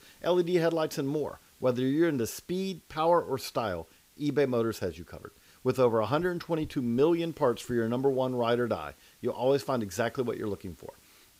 LED headlights, and more. Whether you're into speed, power, or style, eBay Motors has you covered. With over 122 million parts for your number one ride or die, you'll always find exactly what you're looking for.